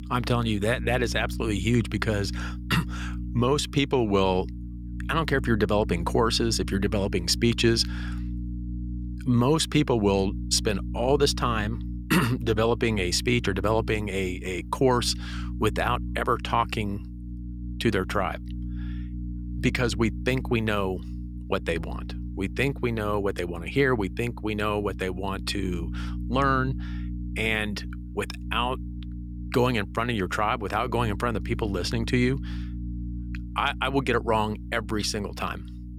I'm telling you, that that is absolutely huge because most people will I don't care if you're developing courses, if you're developing speeches, most people will spend all this time developing a speech or developing a, a course without ever talking to their tribe. Because we think we know what they want. We think we know what they want to hear. We think we know what they want to learn. And Without going in front of your tribe, without going in front of the people listening to you, I, I will get it wrong every single time.